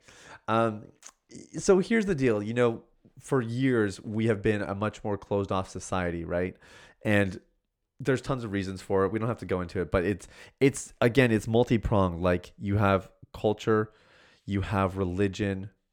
Um, so here's the deal: you know, for years we have been a much more closed off society, right? And there's tons of reasons for it. We don't have to go into it, but it's it's again, it's multi pronged. Like you have culture you have religion